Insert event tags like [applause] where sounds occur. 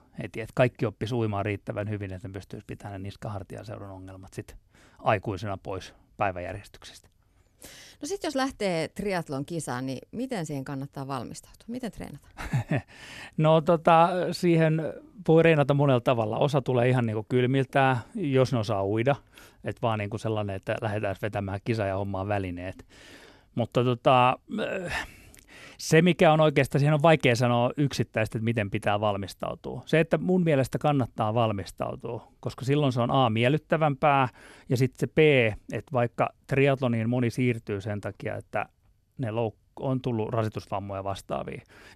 heti. Että kaikki oppi uimaan riittävän hyvin, että ne pystyisi pitämään ne niskahartiaseudun ongelmat sit aikuisena pois päiväjärjestyksestä. No sitten jos lähtee triatlon kisaan, niin miten siihen kannattaa valmistautua? Miten treenata? [laughs] no tota, siihen voi treenata monella tavalla. Osa tulee ihan niinku kylmiltään, jos ne osaa uida. Että vaan niinku sellainen, että lähdetään vetämään kisa ja hommaan välineet. Mutta tota, se, mikä on oikeastaan, siihen on vaikea sanoa yksittäisesti, että miten pitää valmistautua. Se, että mun mielestä kannattaa valmistautua, koska silloin se on A, miellyttävämpää, ja sitten se B, että vaikka triatloniin moni siirtyy sen takia, että ne louk- on tullut rasitusvammoja vastaaviin,